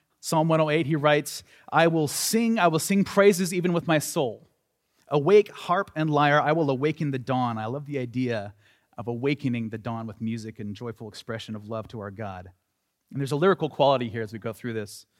Psalm 108, he writes, I will sing, I will sing praises even with my soul. Awake harp and lyre, I will awaken the dawn. I love the idea of awakening the dawn with music and joyful expression of love to our God. And there's a lyrical quality here as we go through this.